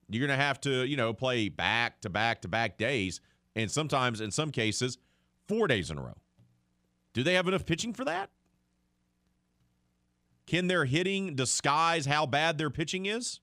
You're going to have to, you know, play back to back to back days. And sometimes, in some cases, four days in a row. Do they have enough pitching for that? Can their hitting disguise how bad their pitching is?